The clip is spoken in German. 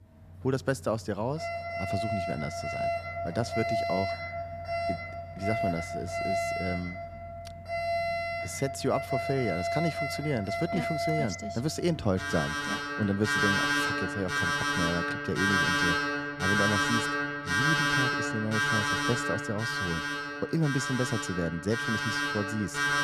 Hol das Beste aus dir raus, aber versuch nicht mehr anders zu sein, weil das wird dich auch wie sagt man das? Es, es ähm, setzt you up for failure. Das kann nicht funktionieren. Das wird nicht ja, funktionieren. Richtig. Dann wirst du eh enttäuscht sein. Ja. Und dann wirst du denken, oh fuck, jetzt habe ich auch keinen Bock mehr, weil das klappt ja eh nicht und so. Aber wenn du einfach siehst, jeden Tag ist eine neue Chance, das Beste aus dir rauszuholen und immer ein bisschen besser zu werden, selbst wenn du es nicht sofort siehst.